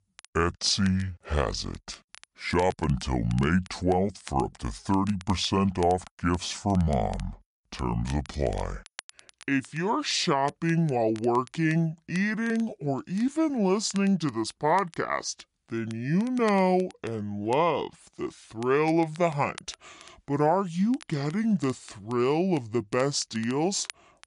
Etsy has it. Shop until May 12th for up to 30% off gifts for mom. Terms apply. If you're shopping while working, eating, or even listening to this podcast, then you know and love the thrill of the hunt. But are you getting the thrill of the best deals?